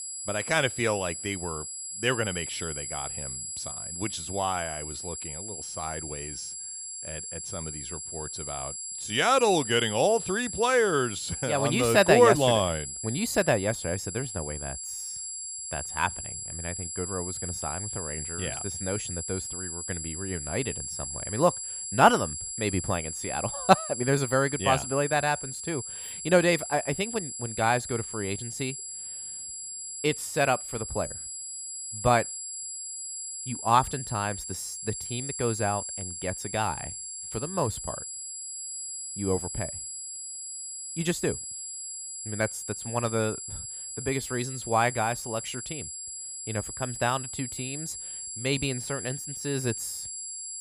but I kind of feel like they were they were going to make sure they got him signed, which is why I was looking a little sideways at, at some of these reports about Seattle getting all three players. Yeah, when on you the said that court line, when you said that yesterday, I said there's no way that's. That's happening. I mean, I think Goodrow was going to sign with the Rangers. Yeah. This notion that those three were going to be reunited in some way. I mean, look, none of them may be playing in Seattle. I mean, there's a very good yeah. possibility that happens too. You know, Dave, I, I think when, when guys go to free agency, it's set up for the player. But you oftentimes, this, the team that goes out and gets a guy, for the most part, you overpay. You just do. I mean that's that's one of the the biggest reasons why a guy selects your team. You know, if it comes down to two teams, maybe in certain instances it's